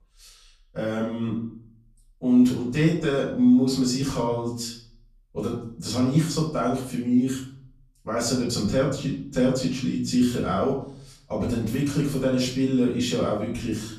Ähm, und, und dort muss man sich halt, oder das habe ich so gedacht für mich, ich weiß nicht, ob es am Terzic, Terzic liegt sicher auch, aber die Entwicklung von diesen Spielern ist ja auch wirklich